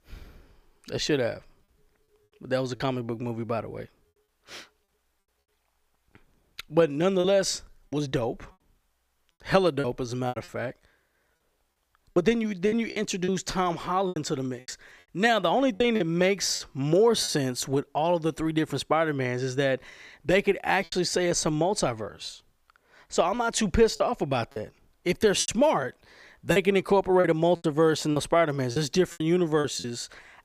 That should have, but that was a comic book movie, by the way. But nonetheless, was dope. Hella dope, as a matter of fact. But then you then you introduce Tom Holland to the mix. Now, the only thing that makes more sense with all of the three different Spider-Mans is that they could actually say it's a multiverse. So I'm not too pissed off about that. If they're smart, they can incorporate a multiverse in the Spider-Mans. There's different universes